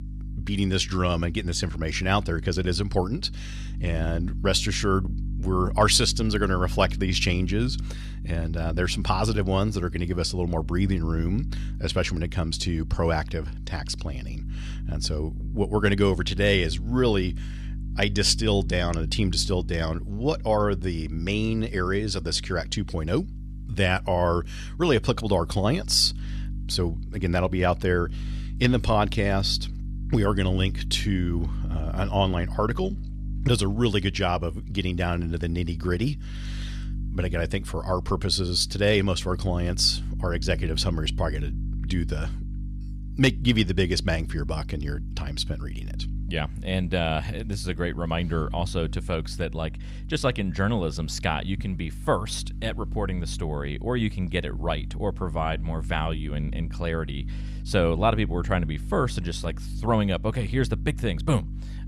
beating this drum and getting this information out there because it is important and rest assured we're our systems are going to reflect these changes and uh, there's some positive ones that are going to give us a little more breathing room especially when it comes to proactive tax planning and so what we're going to go over today is really i distilled down and the team distilled down what are the main areas of the secure act 2.0 that are really applicable to our clients so again that'll be out there in the podcast we are gonna to link to uh, an online article. It does a really good job of getting down into the nitty gritty. But again, I think for our purposes today, most of our clients, our executive summary is probably gonna do the make give you the biggest bang for your buck and your time spent reading it. Yeah. And uh, this is a great reminder also to folks that, like, just like in journalism, Scott, you can be first at reporting the story or you can get it right or provide more value and, and clarity. So, a lot of people were trying to be first and just like throwing up, okay, here's the big things. Boom